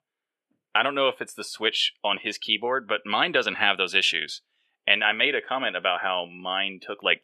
I don't know if it's the switch on his keyboard, but mine doesn't have those issues. And I made a comment about how mine took like